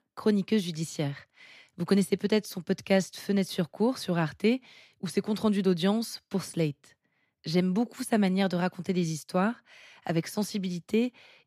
chroniqueuse judiciaire. Vous connaissez peut-être son podcast Fenêtre sur cours sur Arte ou ses comptes rendus d'audience pour Slate. J'aime beaucoup sa manière de raconter des histoires, avec sensibilité